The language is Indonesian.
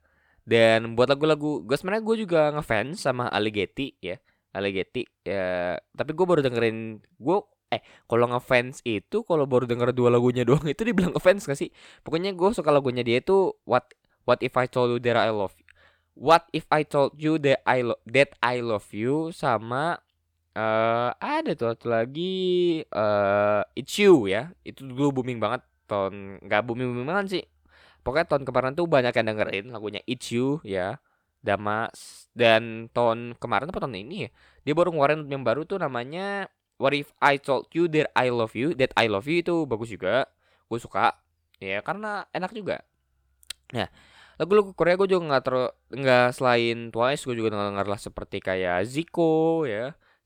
Dan buat lagu-lagu gue sebenarnya gue juga ngefans sama Ali Getty ya. Yeah. Ali ya. Yeah. Tapi gue baru dengerin gue eh kalau ngefans itu kalau baru denger dua lagunya doang itu dibilang ngefans gak sih? Pokoknya gue suka lagunya dia itu What What If I Told You That I Love What if I told you that I, lo that I love you Sama uh, ada, tuh, ada tuh lagi uh, It's you ya Itu dulu booming banget tahun Gak booming-booming banget sih Pokoknya tahun kemarin tuh banyak yang dengerin lagunya It's you ya Damas Dan tahun kemarin apa tahun ini ya Dia baru ngeluarin yang baru tuh namanya What if I told you that I love you That I love you itu bagus juga Gue suka Ya karena enak juga ya. Nah, lagu-lagu Korea gue juga nggak ter nggak selain Twice gue juga dengar lah seperti kayak Zico ya